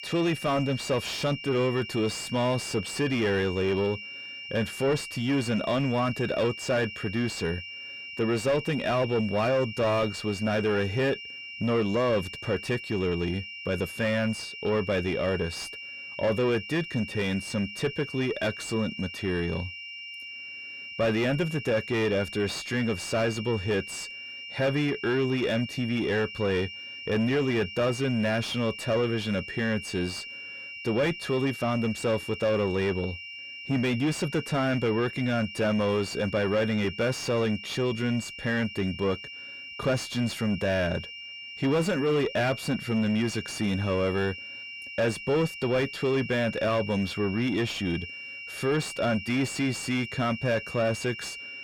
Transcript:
Tully found himself shunted over to a small subsidiary label and forced to use an unwanted outside producer. The resulting album Wild Dogs was neither a hit nor loved particularly by the fans or by the artist, although it did contain some typically excellent material. By the end of the decade, after a string of sizable hits, heavy early MTV airplay, and nearly a dozen national television appearances, Dwight Twilley found himself without a label. He made use of the time by working on demos and by writing a best-selling children's parenting book, Questions from Dad. He wasn't really absent from the music scene, however, as both Dwight Twilley Band albums were reissued, first on DCC Compact Classics